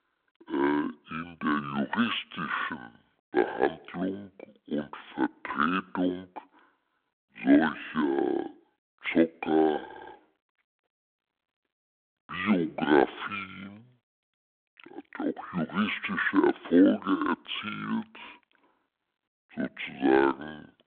in der juristischen Behandlung und Vertretung solcher Zockerbiografien. Hat auch juristische Erfolge erzielt, sozusagen